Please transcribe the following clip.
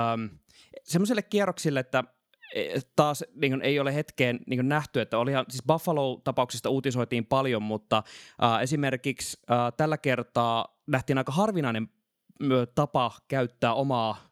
semmoiselle kierroksille, että Taas niin kuin, ei ole hetkeen niin kuin, nähty, että olihan, siis Buffalo-tapauksista uutisoitiin paljon, mutta äh, esimerkiksi äh, tällä kertaa nähtiin aika harvinainen myö, tapa käyttää omaa